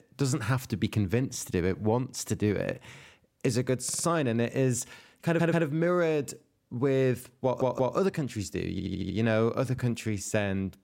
doesn't have to be convinced to do it, wants to do it, is a good sign. And it is kind of mirrored. With what other countries do, you know, other countries send